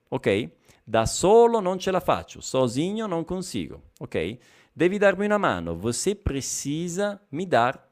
Ok? Da solo non ce la faccio, sozinho non consigo, Ok? Devi darmi una mano, você precisa mi dar,